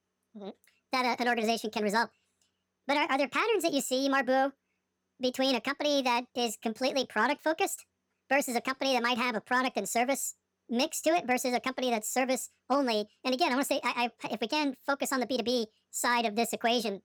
mm-hmm. that a, an organization can resolve. But are, are there patterns that you see, Marbu, between a company that is completely product-focused... Versus a company that might have a product and service mix to it versus a company that's service only. And again, I want to say I, I, if we can focus on the B2B side of this equation